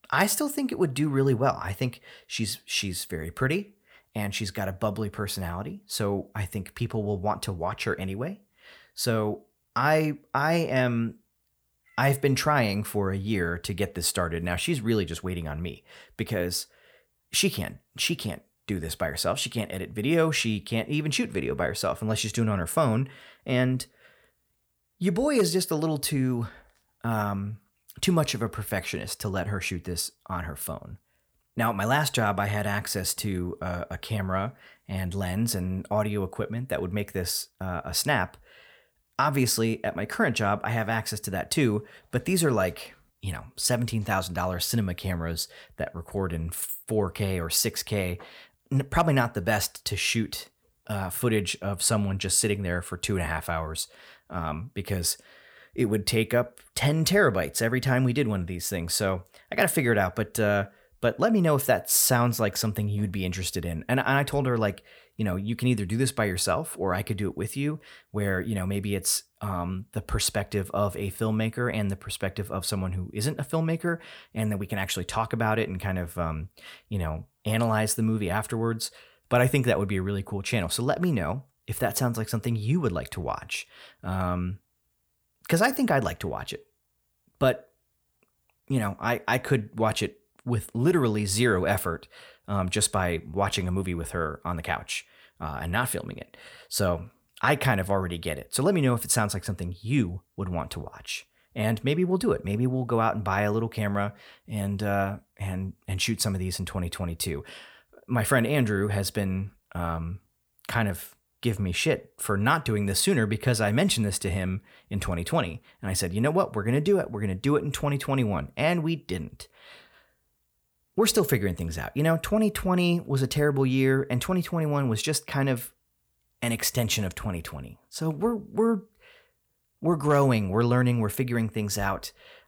I still think it would do really well. I think she's she's very pretty and she's got a bubbly personality, so I think people will want to watch her anyway. So I I am. I've been trying for a year to get this started. Now she's really just waiting on me because she can't she can't do this by herself. She can't edit video, she can't even shoot video by herself unless she's doing it on her phone. And your boy is just a little too um, too much of a perfectionist to let her shoot this on her phone. Now at my last job I had access to uh, a camera and lens and audio equipment that would make this uh, a snap obviously at my current job i have access to that too but these are like you know $17000 cinema cameras that record in 4k or 6k probably not the best to shoot uh, footage of someone just sitting there for two and a half hours um, because it would take up 10 terabytes every time we did one of these things so i gotta figure it out but uh, but let me know if that sounds like something you'd be interested in and i told her like you know, you can either do this by yourself, or I could do it with you. Where you know, maybe it's um, the perspective of a filmmaker and the perspective of someone who isn't a filmmaker, and then we can actually talk about it and kind of, um, you know, analyze the movie afterwards. But I think that would be a really cool channel. So let me know if that sounds like something you would like to watch, because um, I think I'd like to watch it. But you know, I I could watch it with literally zero effort. Um, just by watching a movie with her on the couch uh, and not filming it. So I kind of already get it. So let me know if it sounds like something you would want to watch. And maybe we'll do it. Maybe we'll go out and buy a little camera and uh, and and shoot some of these in 2022. My friend Andrew has been um, kind of give me shit for not doing this sooner because I mentioned this to him in 2020. And I said, you know what? We're gonna do it. We're gonna do it in 2021, and we didn't. We're still figuring things out. You know, 2020 was a terrible year and 2021 was just kind of an extension of 2020. So we're, we're, we're growing, we're learning, we're figuring things out.